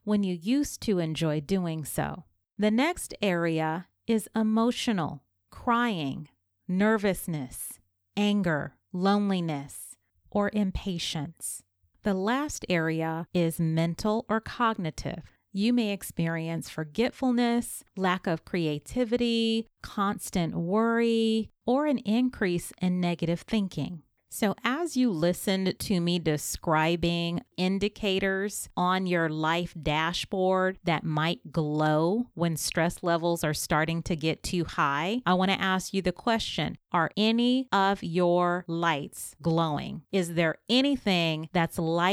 when you used to enjoy doing so. The next area is emotional, crying, nervousness, anger. Loneliness, or impatience. The last area is mental or cognitive. You may experience forgetfulness, lack of creativity, constant worry, or an increase in negative thinking. So, as you listened to me describing indicators on your life dashboard that might glow when stress levels are starting to get too high, I want to ask you the question Are any of your lights glowing? Is there anything that's